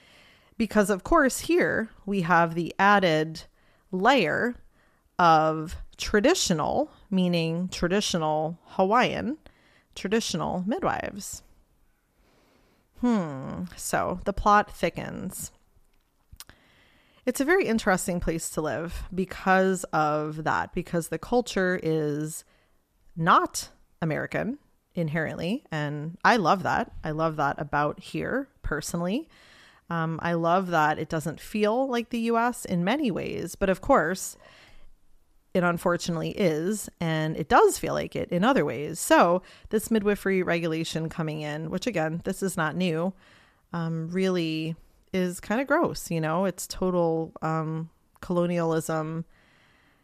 Because, of course, here we have the added layer of traditional, meaning traditional Hawaiian, traditional midwives. Hmm, so the plot thickens it's a very interesting place to live because of that because the culture is not american inherently and i love that i love that about here personally um, i love that it doesn't feel like the us in many ways but of course it unfortunately is and it does feel like it in other ways so this midwifery regulation coming in which again this is not new um, really is kind of gross, you know? It's total um, colonialism